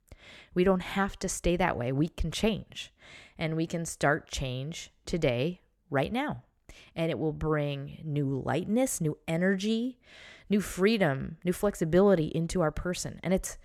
We don't have to stay that way. We can change and we can start change today, right now. And it will bring new lightness, new energy, new freedom, new flexibility into our person. And it's